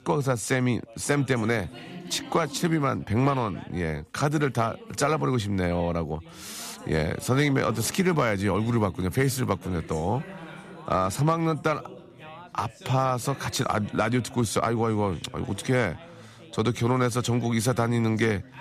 의사 쌤이, 쌤 때문에 치과 체비만 100만원. 예. 카드를 다 잘라버리고 싶네요. 라고. 예. 선생님의 어떤 스킬을 봐야지. 얼굴을 바꾸냐. 페이스를 바꾸냐. 또. 아, 3학년 딸. 아파서 같이 라디오 듣고 있어요. 아이고 아이고 아이고 어떻게 해? 저도 결혼해서 전국 이사 다니는 게